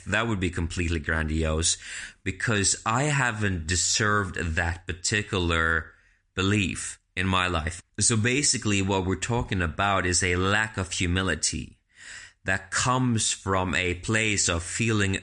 that would be completely grandiose because I haven't deserved that particular belief in my life. So basically, what we're talking about is a lack of humility that comes from a place of feeling